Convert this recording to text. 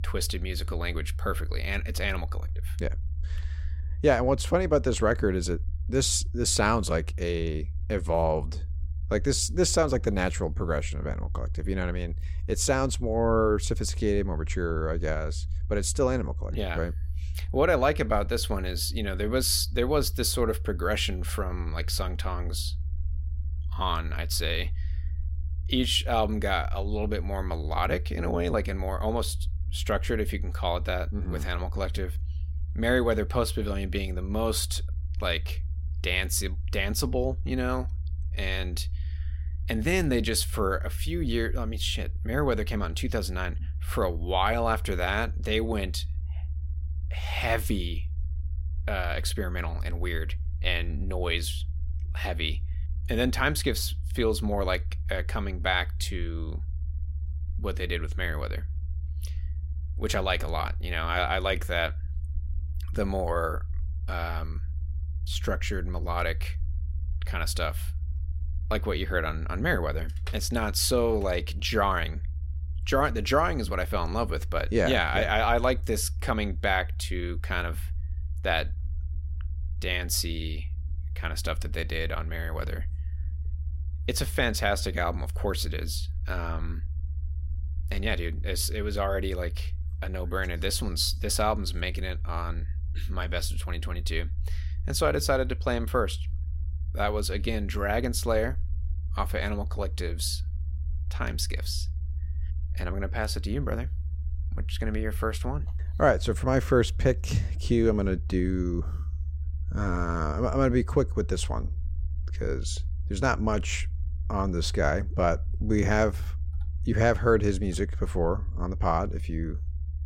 twisted musical language perfectly. And it's Animal Collective. Yeah. Yeah, and what's funny about this record is that this this sounds like a evolved like this this sounds like the natural progression of Animal Collective. You know what I mean? It sounds more sophisticated, more mature, I guess, but it's still Animal Collective, yeah. right? What I like about this one is, you know, there was there was this sort of progression from like Sung Tong's on, I'd say. Each album got a little bit more melodic in a way, like in more almost structured if you can call it that, mm-hmm. with Animal Collective. Meriwether Post Pavilion being the most like dance, danceable, you know, and, and then they just for a few years, I mean, shit, Meriwether came out in 2009. For a while after that, they went heavy, uh, experimental and weird and noise heavy. And then Time Skips feels more like uh, coming back to what they did with Merriweather, which I like a lot. You know, I, I like that. The more um, structured, melodic kind of stuff, like what you heard on on Merriweather, it's not so like jarring. Drawing, the drawing is what I fell in love with, but yeah, yeah, yeah. I, I, I like this coming back to kind of that dancey kind of stuff that they did on Merriweather. It's a fantastic album, of course it is. Um, and yeah, dude, it's, it was already like a no-brainer. This one's this album's making it on my best of 2022 and so i decided to play him first that was again dragon slayer off of animal collectives time Skiffs. and i'm going to pass it to you brother which is going to be your first one all right so for my first pick cue i'm going to do uh, i'm going to be quick with this one because there's not much on this guy but we have you have heard his music before on the pod if you